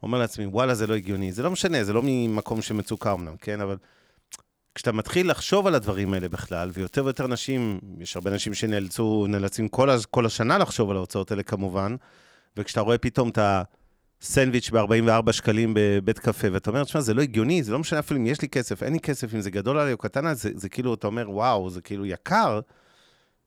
אומר לעצמי, וואלה, זה לא הגיוני, זה לא משנה, זה לא ממקום שמצוקה אמנם, כן, אבל... כשאתה מתחיל לחשוב על הדברים האלה בכלל, ויותר ויותר נשים, יש הרבה נשים שנאלצו, נאלצים כל השנה לחשוב על ההוצאות האלה כמובן, וכשאתה רואה פתאום את הסנדוויץ' ב-44 שקלים בבית קפה, ואתה אומר, תשמע, זה לא הגיוני, זה לא משנה אפילו אם יש לי כסף, אין לי כסף, אם זה גדול עליי או קטנה, זה, זה כאילו, אתה אומר, וואו, זה כאילו יקר,